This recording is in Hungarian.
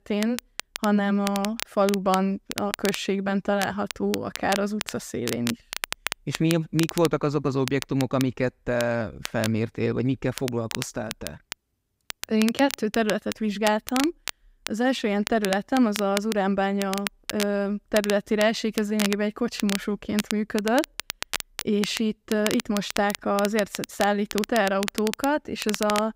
hanem a faluban, a községben található, akár az utca szélén is. És mi, mik voltak azok az objektumok, amiket te felmértél, vagy mikkel foglalkoztál te? Én kettő területet vizsgáltam. Az első ilyen területem, az az uránbánya területi esélyk, ez lényegében egy kocsimosóként működött, és itt, itt mosták az ércet szállító teherautókat, és ez a